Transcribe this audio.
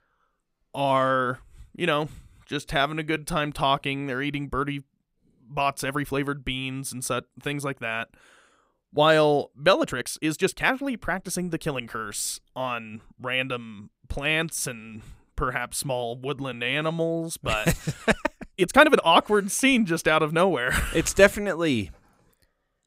are, you know, just having a good time talking. They're eating birdie bots, every flavored beans, and such, things like that. While Bellatrix is just casually practicing the killing curse on random plants and perhaps small woodland animals. But it's kind of an awkward scene just out of nowhere. It's definitely.